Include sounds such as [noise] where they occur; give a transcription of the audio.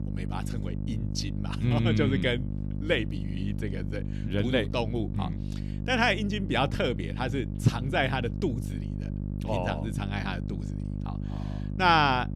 我们也把它称为阴茎嘛，嗯嗯嗯嗯 [laughs] 就是跟。类比于这个人，人类动物啊、嗯，但它的阴茎比较特别，它是藏在它的肚子里的，哦、平常是藏在它的肚子里。好、哦，那啊